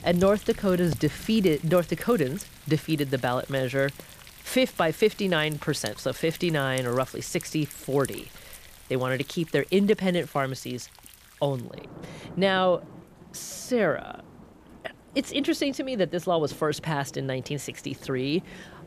And North Dakota's defeated North Dakotans defeated the ballot measure fifth by 59%. So 59 or roughly 60-40. They wanted to keep their independent pharmacies only. Now, Sarah, it's interesting to me that this law was first passed in